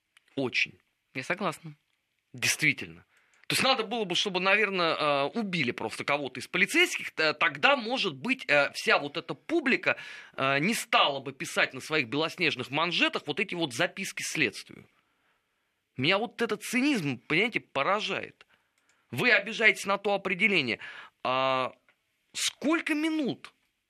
очень. Я согласна. Действительно. То есть надо было бы, чтобы, наверное, убили просто кого-то из полицейских, тогда, может быть, вся вот эта публика не стала бы писать на своих белоснежных манжетах вот эти вот записки следствию. Меня вот этот цинизм, понимаете, поражает. Вы обижаетесь на то определение. Сколько минут